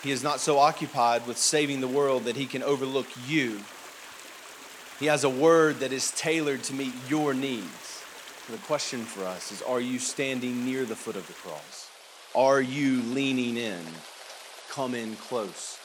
He is not so occupied with saving the world that he can overlook you. He has a word that is tailored to meet your needs. So the question for us is are you standing near the foot of the cross? Are you leaning in? Come in close.